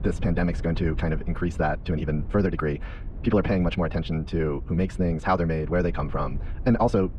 this pandemic's going to kind of increase that to an even further degree People are paying much more attention to who makes things, how they're made, where they come from. And also,